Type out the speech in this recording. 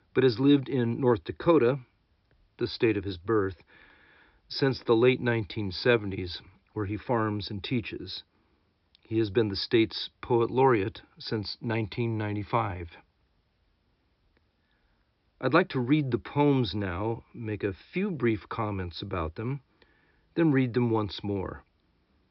but has lived in North Dakota, the state of his birth, since the late 1970s, where he farms and teaches. He has been the state's poet laureate since 1995. I'd like to read the poems now, make a few brief comments about them. Then read them once more.